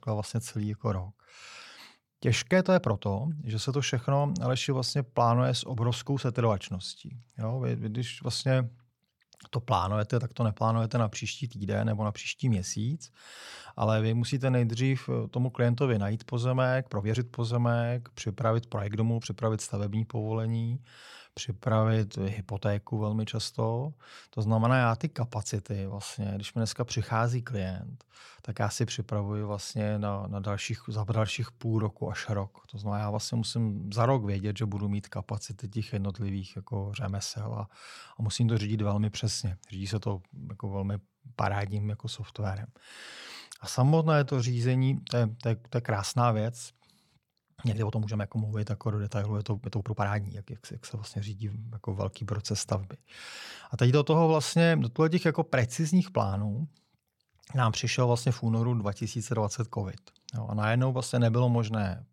vlastně celý jako rok. Těžké to je proto, že se to všechno, Aleši, vlastně plánuje s obrovskou seteračností. Když vlastně. To plánujete, tak to neplánujete na příští týden nebo na příští měsíc, ale vy musíte nejdřív tomu klientovi najít pozemek, prověřit pozemek, připravit projekt domu, připravit stavební povolení, připravit hypotéku velmi často. To znamená, já ty kapacity vlastně, když mi dneska přichází klient, tak já si připravuji vlastně na, na dalších, za dalších půl roku až rok. To znamená, já vlastně musím za rok vědět, že budu mít kapacity těch jednotlivých jako řemesel a, a musím to řídit velmi přesně. Řídí se to jako velmi parádním jako softvarem. A samotné je to řízení, to je, to je, to je krásná věc. Někde o tom můžeme jako mluvit jako do detailu, je to, je to opravdu parádní, jak, jak, se, jak se vlastně řídí jako velký proces stavby. A tady do toho vlastně, do těch jako precizních plánů nám přišel vlastně v únoru 2020 COVID jo, a najednou vlastně nebylo možné.